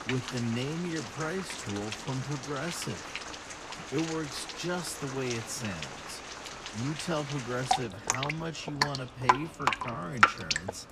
with the Name Your Price tool from Progressive. It works just the way it sounds. You tell Progressive how much you want to pay for car insurance,